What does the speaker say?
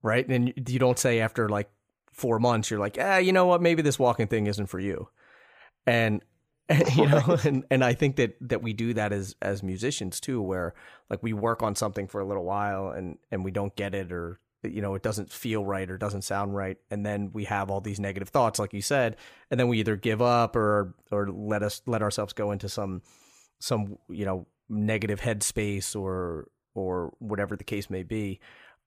right? And you don't say after like four months, you're like, ah, eh, you know what, maybe this walking thing isn't for you. And right. you know, and, and I think that that we do that as as musicians too, where like we work on something for a little while and and we don't get it or you know it doesn't feel right or doesn't sound right and then we have all these negative thoughts like you said and then we either give up or or let us let ourselves go into some some you know negative headspace or or whatever the case may be